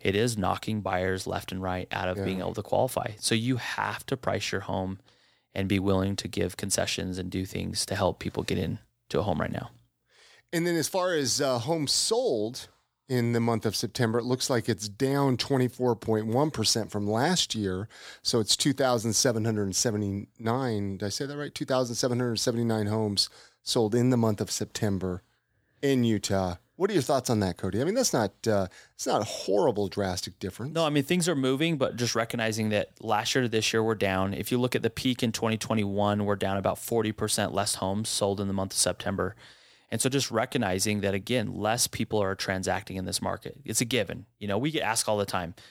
it is knocking buyers left and right out of yeah. being able to qualify. So you have to price your home and be willing to give concessions and do things to help people get into a home right now. And then as far as uh, homes sold, in the month of September it looks like it's down 24.1% from last year so it's 2779 did i say that right 2779 homes sold in the month of September in Utah what are your thoughts on that Cody i mean that's not uh it's not a horrible drastic difference no i mean things are moving but just recognizing that last year to this year we're down if you look at the peak in 2021 we're down about 40% less homes sold in the month of September and so, just recognizing that again, less people are transacting in this market. It's a given. You know, we get asked all the time.